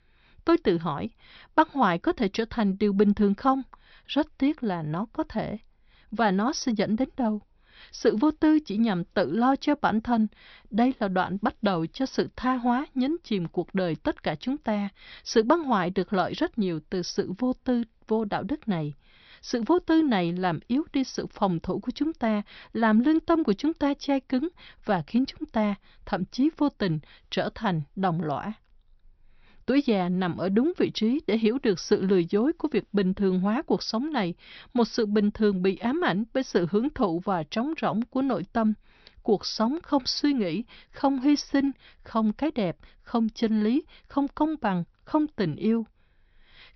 tôi tự hỏi bác hoài có thể trở thành điều bình thường không rất tiếc là nó có thể và nó sẽ dẫn đến đâu sự vô tư chỉ nhằm tự lo cho bản thân, đây là đoạn bắt đầu cho sự tha hóa nhấn chìm cuộc đời tất cả chúng ta. Sự băng hoại được lợi rất nhiều từ sự vô tư vô đạo đức này. Sự vô tư này làm yếu đi sự phòng thủ của chúng ta, làm lương tâm của chúng ta chai cứng và khiến chúng ta thậm chí vô tình trở thành đồng lõa tuổi già nằm ở đúng vị trí để hiểu được sự lừa dối của việc bình thường hóa cuộc sống này một sự bình thường bị ám ảnh bởi sự hưởng thụ và trống rỗng của nội tâm cuộc sống không suy nghĩ không hy sinh không cái đẹp không chân lý không công bằng không tình yêu